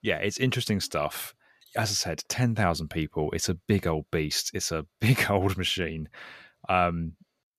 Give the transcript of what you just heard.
yeah, it's interesting stuff. As I said, 10,000 people. It's a big old beast. It's a big old machine. Um